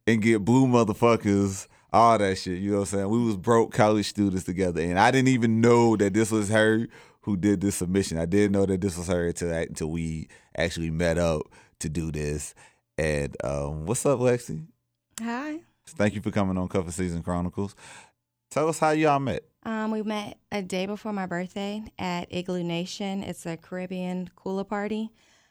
and get blue motherfuckers, all that shit. You know what I'm saying? We was broke college students together. And I didn't even know that this was her who did this submission. I didn't know that this was her until we actually met up to do this. And um, what's up, Lexi? Hi. Thank you for coming on Cover Season Chronicles. Tell us how y'all met. Um, we met a day before my birthday at Igloo Nation. It's a Caribbean cooler party.